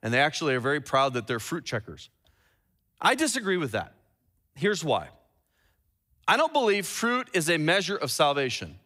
and they actually are very proud that they're fruit checkers. I disagree with that. Here's why I don't believe fruit is a measure of salvation,